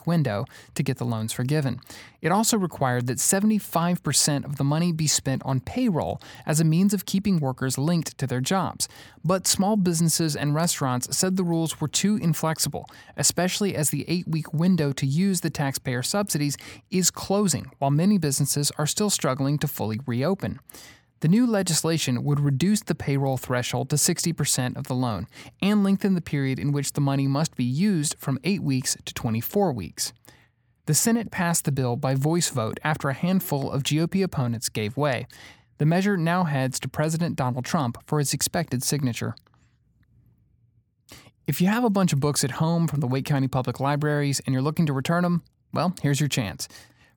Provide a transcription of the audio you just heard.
window to get the loans forgiven. It also required that 75 percent of the money be spent on payroll as a means of keeping workers linked to their jobs. But small businesses and restaurants said the rules were too inflexible, especially as the eight week window to use the taxpayer subsidies is closing, while many businesses are still struggling to fully reopen. The new legislation would reduce the payroll threshold to 60% of the loan and lengthen the period in which the money must be used from 8 weeks to 24 weeks. The Senate passed the bill by voice vote after a handful of GOP opponents gave way. The measure now heads to President Donald Trump for his expected signature. If you have a bunch of books at home from the Wake County Public Libraries and you're looking to return them, well, here's your chance.